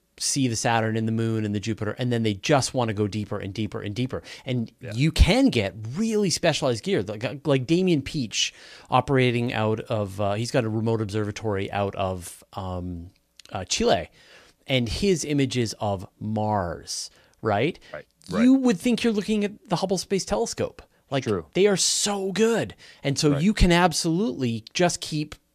see the Saturn and the Moon and the Jupiter, and then they just want to go deeper and deeper and deeper. And yeah. you can get really specialized gear, like like Damien Peach operating out of uh, he's got a remote observatory out of um, uh, Chile and his images of mars right, right you right. would think you're looking at the hubble space telescope like True. they are so good and so right. you can absolutely just keep